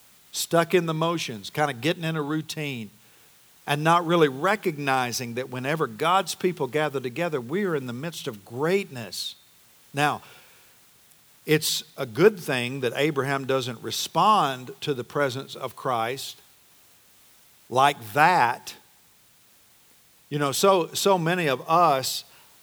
Stuck in the motions, kind of getting in a routine. And not really recognizing that whenever God's people gather together, we are in the midst of greatness. Now, it's a good thing that Abraham doesn't respond to the presence of Christ like that. You know, so, so many of us,